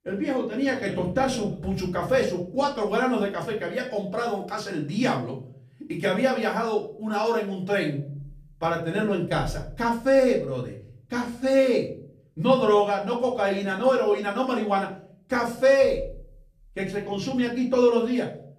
El viejo tenía no, que ver, tostar su, su café, sus cuatro granos de café que había comprado en casa el diablo y que había viajado una hora en un tren para tenerlo en casa. Café, brother, café. No droga, no cocaína, sí, sí. no heroína, no marihuana, café que se consume aquí todos los días.